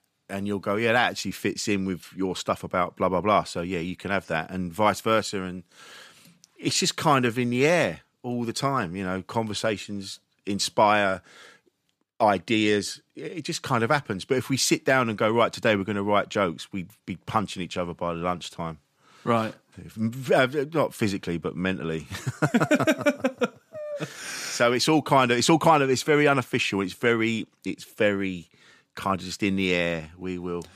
And you'll go, Yeah, that actually fits in with your stuff about blah, blah, blah. So, yeah, you can have that and vice versa. And it's just kind of in the air all the time, you know, conversations inspire ideas. It just kind of happens. But if we sit down and go, Right, today we're going to write jokes, we'd be punching each other by the lunchtime. Right. If, not physically, but mentally. So it's all kind of, it's all kind of, it's very unofficial. It's very, it's very kind of just in the air. We will,